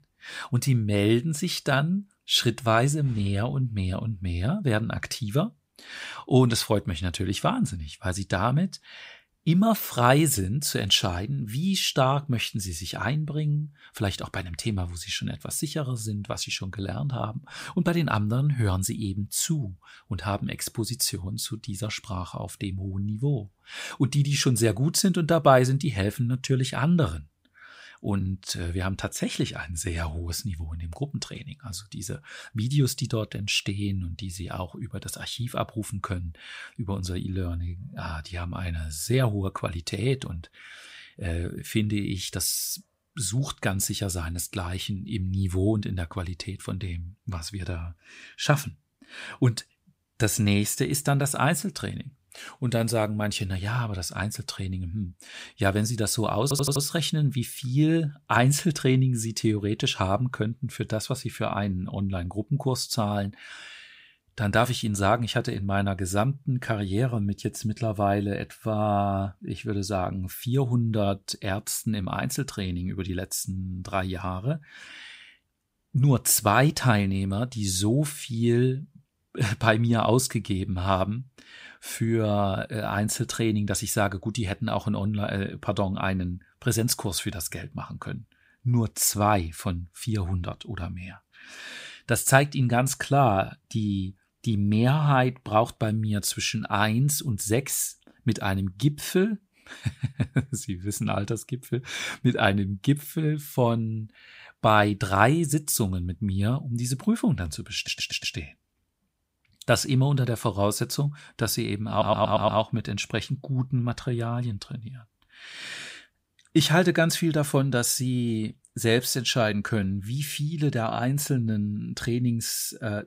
Und die melden sich dann schrittweise mehr und mehr und mehr, werden aktiver. Und das freut mich natürlich wahnsinnig, weil sie damit immer frei sind zu entscheiden, wie stark möchten sie sich einbringen, vielleicht auch bei einem Thema, wo sie schon etwas sicherer sind, was sie schon gelernt haben, und bei den anderen hören sie eben zu und haben Exposition zu dieser Sprache auf dem hohen Niveau. Und die, die schon sehr gut sind und dabei sind, die helfen natürlich anderen. Und wir haben tatsächlich ein sehr hohes Niveau in dem Gruppentraining. Also diese Videos, die dort entstehen und die Sie auch über das Archiv abrufen können, über unser E-Learning, ja, die haben eine sehr hohe Qualität und äh, finde ich, das sucht ganz sicher seinesgleichen im Niveau und in der Qualität von dem, was wir da schaffen. Und das nächste ist dann das Einzeltraining. Und dann sagen manche, na ja, aber das Einzeltraining, hm, ja, wenn Sie das so ausrechnen, wie viel Einzeltraining Sie theoretisch haben könnten für das, was Sie für einen Online-Gruppenkurs zahlen, dann darf ich Ihnen sagen, ich hatte in meiner gesamten Karriere mit jetzt mittlerweile etwa, ich würde sagen, 400 Ärzten im Einzeltraining über die letzten drei Jahre nur zwei Teilnehmer, die so viel bei mir ausgegeben haben, für Einzeltraining, dass ich sage, gut, die hätten auch in Online, pardon, einen Präsenzkurs für das Geld machen können. Nur zwei von 400 oder mehr. Das zeigt Ihnen ganz klar, die, die Mehrheit braucht bei mir zwischen 1 und 6 mit einem Gipfel, Sie wissen Altersgipfel, mit einem Gipfel von bei drei Sitzungen mit mir, um diese Prüfung dann zu bestehen. Das immer unter der Voraussetzung, dass Sie eben auch mit entsprechend guten Materialien trainieren. Ich halte ganz viel davon, dass Sie selbst entscheiden können, wie viele der einzelnen